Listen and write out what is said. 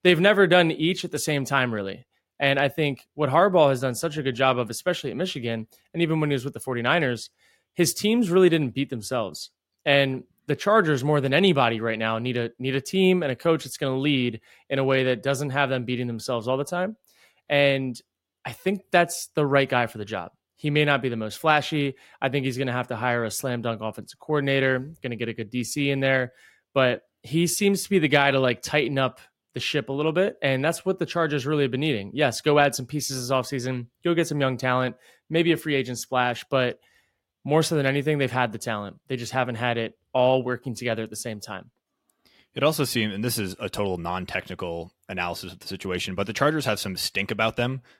they've never done each at the same time really. And I think what Harbaugh has done such a good job of especially at Michigan and even when he was with the 49ers, his teams really didn't beat themselves. And the Chargers more than anybody right now need a need a team and a coach that's going to lead in a way that doesn't have them beating themselves all the time. And I think that's the right guy for the job. He may not be the most flashy. I think he's going to have to hire a slam dunk offensive coordinator, he's going to get a good DC in there. But he seems to be the guy to like tighten up the ship a little bit. And that's what the Chargers really have been needing. Yes, go add some pieces of this offseason, go get some young talent, maybe a free agent splash. But more so than anything, they've had the talent. They just haven't had it all working together at the same time. It also seems, and this is a total non technical analysis of the situation, but the Chargers have some stink about them